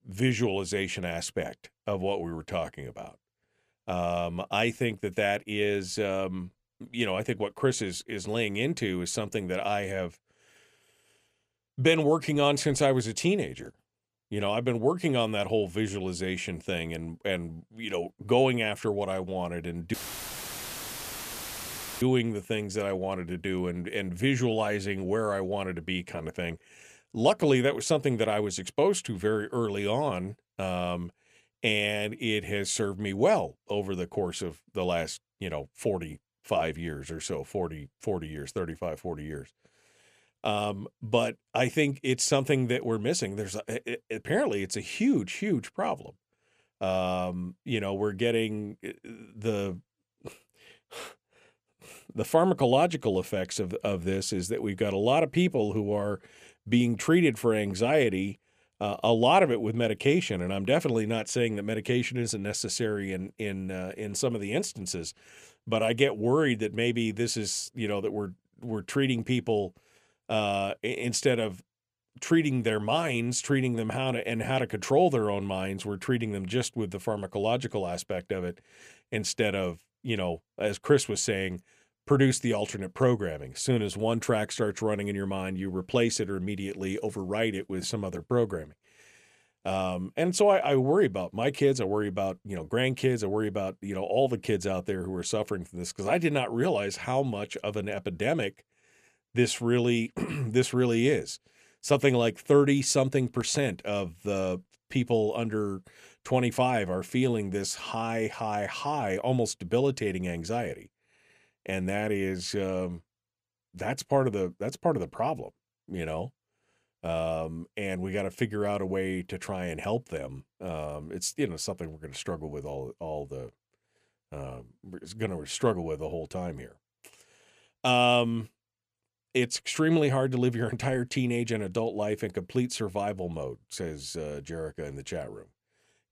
visualization aspect of what we were talking about. Um, I think that that is, um, you know, I think what Chris is, is laying into is something that I have been working on since I was a teenager you know i've been working on that whole visualization thing and and you know going after what i wanted and doing the things that i wanted to do and and visualizing where i wanted to be kind of thing luckily that was something that i was exposed to very early on um, and it has served me well over the course of the last you know 45 years or so 40 40 years 35 40 years um, but i think it's something that we're missing there's a, it, apparently it's a huge huge problem um, you know, we're getting the the pharmacological effects of of this is that we've got a lot of people who are being treated for anxiety, uh, a lot of it with medication. And I'm definitely not saying that medication isn't necessary in in uh, in some of the instances, but I get worried that maybe this is you know that we're we're treating people uh, instead of. Treating their minds, treating them how to and how to control their own minds. We're treating them just with the pharmacological aspect of it, instead of you know, as Chris was saying, produce the alternate programming. As soon as one track starts running in your mind, you replace it or immediately overwrite it with some other programming. Um, and so I, I worry about my kids. I worry about you know grandkids. I worry about you know all the kids out there who are suffering from this because I did not realize how much of an epidemic this really this really is. Something like thirty something percent of the people under twenty five are feeling this high, high, high, almost debilitating anxiety, and that is um, that's part of the that's part of the problem, you know. Um, and we got to figure out a way to try and help them. Um, it's you know something we're going to struggle with all all the uh, we're going to struggle with the whole time here. Um. It's extremely hard to live your entire teenage and adult life in complete survival mode," says uh, Jerica in the chat room.